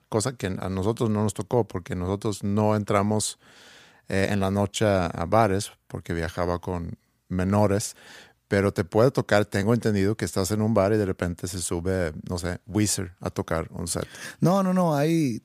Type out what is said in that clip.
cosa que a nosotros no nos tocó, porque nosotros no entramos eh, en la noche a bares, porque viajaba con menores, pero te puede tocar, tengo entendido, que estás en un bar y de repente se sube, no sé, Wizard a tocar un set. No, no, no, hay,